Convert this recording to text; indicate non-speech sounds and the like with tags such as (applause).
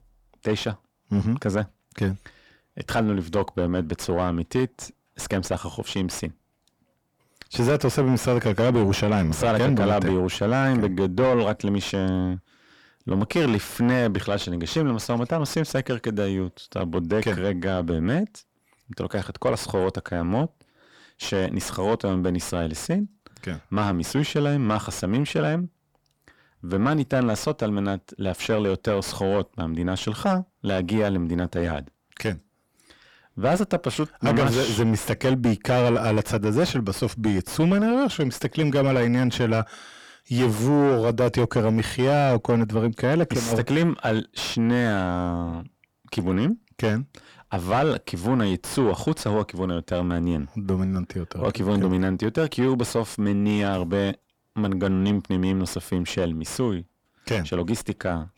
תשע, mm-hmm. כזה. כן. התחלנו לבדוק באמת בצורה אמיתית, הסכם סחר חופשי עם סין. שזה אתה עושה במשרד הכלכלה בירושלים. משרד הכלכלה כן? בירושלים, כן. בגדול, רק למי שלא מכיר, לפני בכלל שניגשים למסע ומתן, עושים סקר כדאיות. אתה בודק כן. רגע באמת, אתה לוקח את כל הסחורות הקיימות, שנסחרות היום בין ישראל לסין, כן. מה המיסוי שלהם, מה החסמים שלהם. ומה ניתן לעשות על מנת לאפשר ליותר סחורות מהמדינה שלך (laughs) להגיע למדינת היעד. כן. ואז אתה פשוט ממש... אגב, זה, זה מסתכל בעיקר על, על הצד הזה של בסוף בייצוא, מה אני אומר, שמסתכלים גם על העניין של היבוא, הורדת יוקר המחיה, או כל מיני דברים כאלה, מסתכלים כלומר... מסתכלים על שני הכיוונים. כן. אבל כיוון הייצוא החוצה הוא הכיוון היותר מעניין. דומיננטי יותר. הוא הכיוון כן. דומיננטי יותר, כי הוא בסוף מניע הרבה... מנגנונים פנימיים נוספים של מיסוי, כן, של לוגיסטיקה,